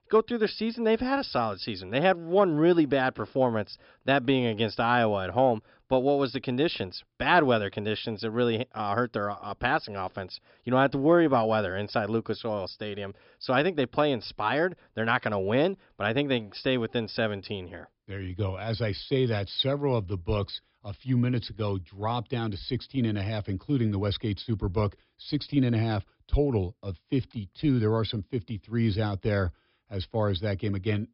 go through their season, they've had a solid season. They had one really bad performance, that being against Iowa at home. But what was the conditions? Bad weather conditions that really uh, hurt their uh, passing offense. You don't have to worry about weather inside Lucas Oil Stadium. So I think they play inspired. They're not going to win, but I think they can stay within 17 here. There you go. As I say that, several of the books a few minutes ago dropped down to 16.5, including the Westgate Superbook. 16.5 total of 52. There are some 53s out there as far as that game again